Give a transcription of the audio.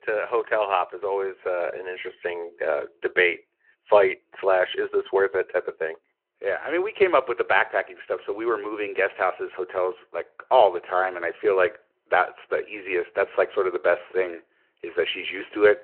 to hotel hop is always uh an interesting uh debate fight slash is this worth it type of thing yeah i mean we came up with the backpacking stuff so we were moving guest houses hotels like all the time and i feel like that's the easiest that's like sort of the best thing is that she's used to it